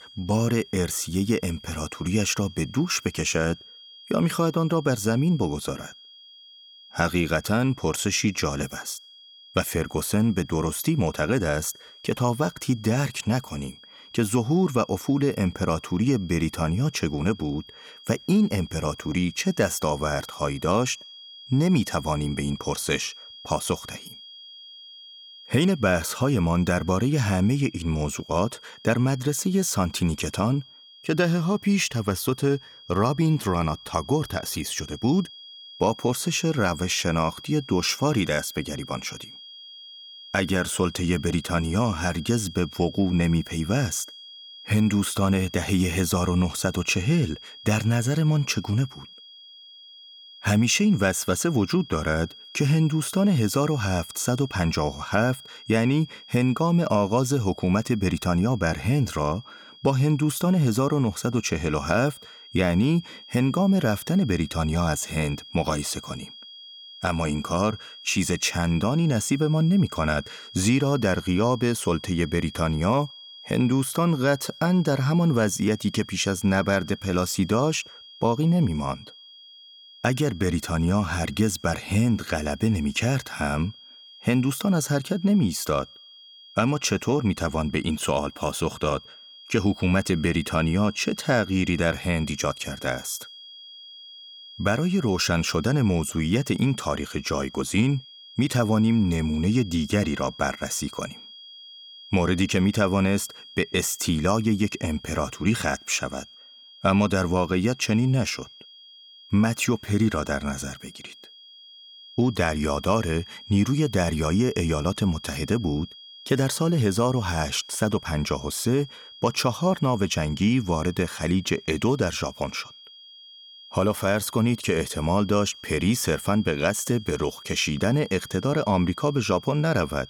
بار ارسیه امپراتوریش را به دوش بکشد یا می آن را بر زمین بگذارد؟ حقیقتا پرسشی جالب است. و فرگوسن به درستی معتقد است که تا وقتی درک نکنیم که ظهور و افول امپراتوری بریتانیا چگونه بود و این امپراتوری چه دستاوردهایی داشت نمی توانیم به این پرسش پاسخ دهیم. حین بحث هایمان درباره همه این موضوعات در مدرسه سانتینیکتان که دهها پیش توسط رابین راناتاگور تأسیس شده بود با پرسش روش شناختی دشواری دست به گریبان شدیم. اگر سلطه بریتانیا هرگز به وقوع نمی پیوست، هندوستان دهه 1940 در نظر من چگونه بود؟ همیشه این وسوسه وجود دارد که هندوستان 1757 یعنی هنگام آغاز حکومت بریتانیا بر هند را با هندوستان 1947 یعنی هنگام رفتن بریتانیا از هند مقایسه کنیم. اما این کار چیز چندانی نصیب ما نمی کند زیرا در غیاب سلطه بریتانیا هندوستان قطعا در همان وضعیتی که پیش از نبرد پلاسی داشت باقی نمی ماند. اگر بریتانیا هرگز بر هند غلبه نمی کرد هم هندوستان از حرکت نمی استاد. اما چطور می توان به این سوال پاسخ داد که حکومت بریتانیا چه تغییری در هند ایجاد کرده است؟ برای روشن شدن موضوعیت این تاریخ جایگزین می توانیم نمونه دیگری را بررسی کنیم موردی که می توانست به استیلا یک امپراتوری ختم شود اما در واقعیت چنین نشد متیو پری را در نظر بگیرید او دریادار نیروی دریایی ایالات متحده بود که در سال 1853 با چهار ناو جنگی وارد خلیج ادو در ژاپن شد حالا فرض کنید که احتمال داشت پری صرفاً به قصد به رخ کشیدن اقتدار آمریکا به ژاپن نرود